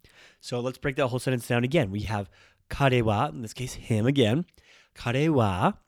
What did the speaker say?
so let's break that whole sentence down again. We have. Kare in this case, him again. Kare wa.